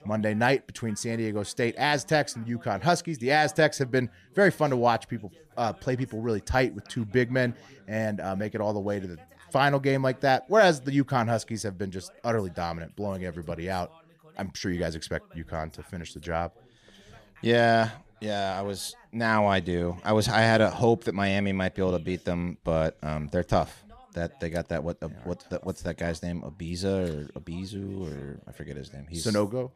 Monday night, between San Diego State Aztecs and the UConn Huskies. The Aztecs have been very fun to watch; people uh, play people really tight with two big men and uh, make it all the way to the final game like that. Whereas the Yukon Huskies have been just utterly dominant, blowing everybody out. I'm sure you guys expect Yukon to finish the job. Yeah, yeah, I was now I do. I was I had a hope that Miami might be able to beat them, but um, they're tough. That they got that what uh, what that, what's that guy's name? Obiza or Obizu or I forget his name. He's Sonogo.